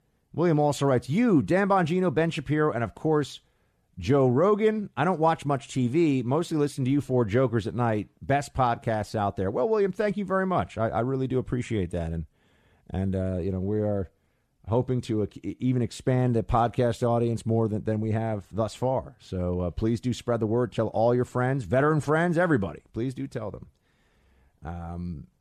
William also writes you, Dan Bongino, Ben Shapiro, and of course Joe Rogan. I don't watch much TV; mostly listen to you four jokers at night. Best podcasts out there. Well, William, thank you very much. I, I really do appreciate that. And and uh, you know, we are hoping to even expand the podcast audience more than than we have thus far. So uh, please do spread the word. Tell all your friends, veteran friends, everybody. Please do tell them. Um